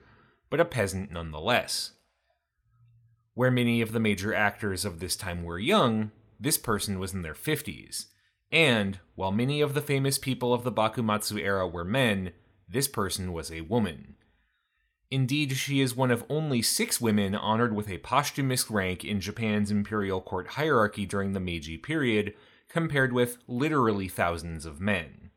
but a peasant nonetheless. Where many of the major actors of this time were young, this person was in their fifties, and, while many of the famous people of the Bakumatsu era were men, this person was a woman. Indeed, she is one of only six women honored with a posthumous rank in Japan's imperial court hierarchy during the Meiji period. Compared with literally thousands of men,